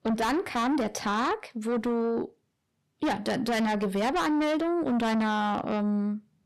Und dann kam der Tag, wo du ja, de- deiner Gewerbeanmeldung und deiner, ähm,